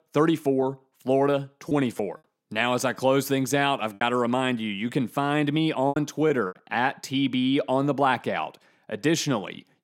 Florida 24. Now as I close things out, I've got to remind you, you can find me on Twitter at TB on the blackout. Additionally,